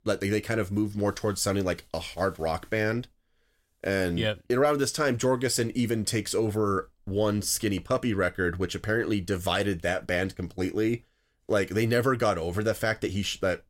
that like, they kind of move more towards sounding like a hard rock band. And yeah. around this time, Jorgensen even takes over one Skinny Puppy record, which apparently divided that band completely. Like they never got over the fact that he sh- that